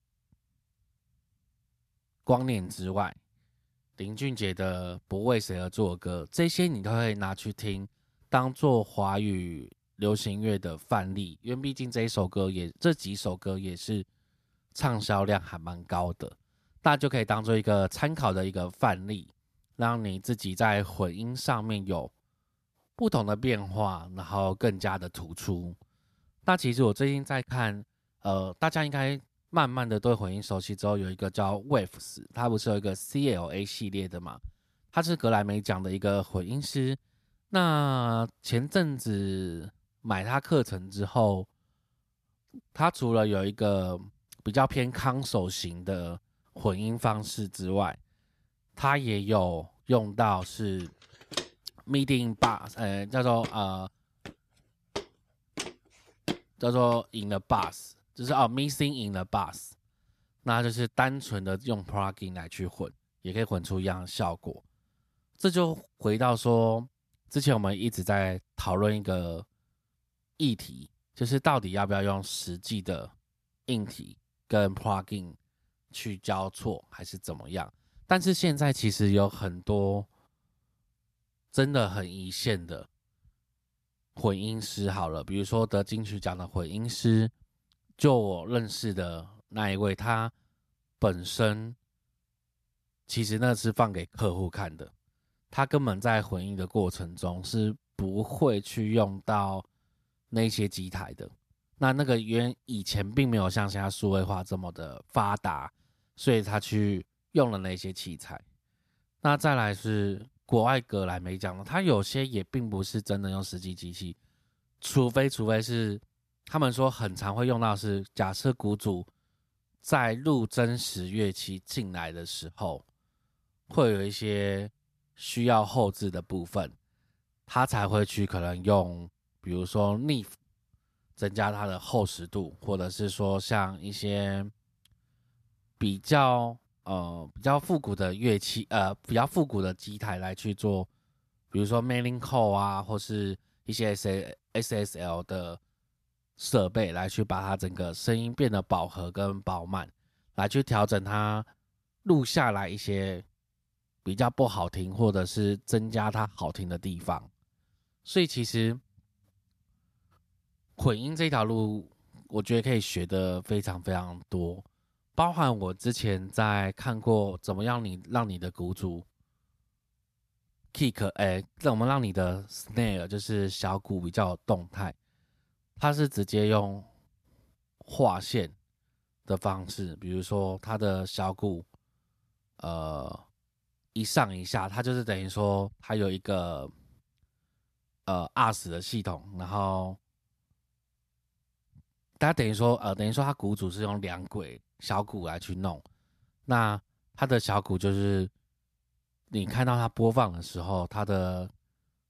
《光年之外》、林俊杰的《不为谁而作歌》，这些你都可以拿去听，当做华语。流行乐的范例，因为毕竟这一首歌也这几首歌也是畅销量还蛮高的，大家就可以当做一个参考的一个范例，让你自己在混音上面有不同的变化，然后更加的突出。那其实我最近在看，呃，大家应该慢慢的对混音熟悉之后，有一个叫 Waves，他不是有一个 CLA 系列的嘛？他是格莱美奖的一个混音师。那前阵子。买他课程之后，他除了有一个比较偏康手型的混音方式之外，他也有用到是 meeting bus，呃、欸，叫做呃，叫做 in the bus，就是哦 missing in the bus，那就是单纯的用 plugin 来去混，也可以混出一样的效果。这就回到说，之前我们一直在讨论一个。议题就是到底要不要用实际的硬体跟 plugging 去交错，还是怎么样？但是现在其实有很多真的很一线的混音师，好了，比如说得金曲奖的混音师，就我认识的那一位，他本身其实那是放给客户看的，他根本在混音的过程中是不会去用到。那些机台的，那那个原以前并没有像现在数位化这么的发达，所以他去用了那些器材。那再来是国外格莱美奖的，他有些也并不是真的用实际机器，除非除非是他们说很常会用到是，假设鼓组在录真实乐器进来的时候，会有一些需要后置的部分，他才会去可能用。比如说 NIF 增加它的厚实度，或者是说像一些比较呃比较复古的乐器呃比较复古的机台来去做，比如说 Mailing c o 啊，或是一些 S S S L 的设备来去把它整个声音变得饱和跟饱满，来去调整它录下来一些比较不好听，或者是增加它好听的地方，所以其实。混音这条路，我觉得可以学的非常非常多，包含我之前在看过怎么样你让你的鼓组，kick 哎、欸，怎么让你的 snare 就是小鼓比较动态，它是直接用画线的方式，比如说它的小鼓，呃，一上一下，它就是等于说它有一个呃 R 的系统，然后。大家等于说，呃，等于说，他鼓组是用两轨小鼓来去弄，那他的小鼓就是你看到他播放的时候，他的